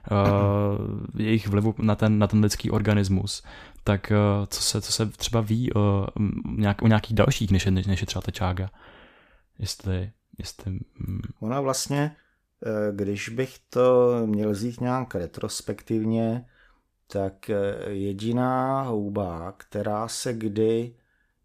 uh, jejich vlivu na ten, na ten lidský organismus. Tak uh, co se co se třeba ví o uh, nějak, nějakých dalších než je třeba ta čága? Jestli... jestli mm. Ona vlastně, když bych to měl zjít nějak retrospektivně tak jediná houba, která se kdy